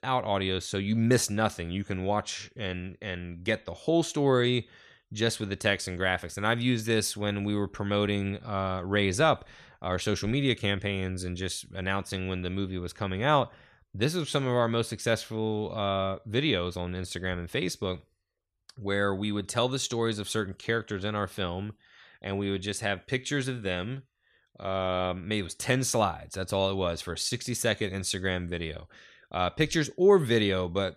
audio so you miss nothing you can watch and and get the whole story just with the text and graphics and i've used this when we were promoting uh, raise up our social media campaigns and just announcing when the movie was coming out this is some of our most successful uh, videos on instagram and facebook where we would tell the stories of certain characters in our film and we would just have pictures of them uh, maybe it was 10 slides that's all it was for a 60 second instagram video uh, pictures or video but